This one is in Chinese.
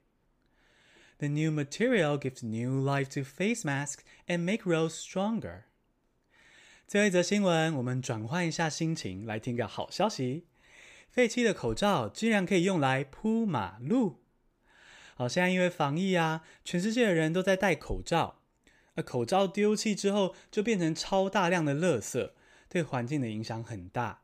The new material gives new life to face masks and make r o a d s stronger。最后一则新闻，我们转换一下心情，来听个好消息：废弃的口罩竟然可以用来铺马路。好，现在因为防疫啊，全世界的人都在戴口罩，那口罩丢弃之后就变成超大量的垃圾，对环境的影响很大